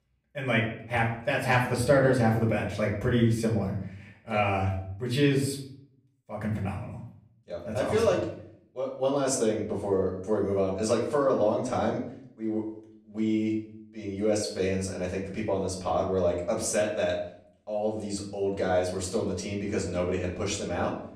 and like half—that's half of the starters, half of the bench, like pretty similar, yep. uh, which is fucking phenomenal. Yeah, I awesome. feel like one last thing before before we move on is like for a long time we were, we being U.S. fans, and I think the people on this pod were like upset that all of these old guys were still in the team because nobody had pushed them out,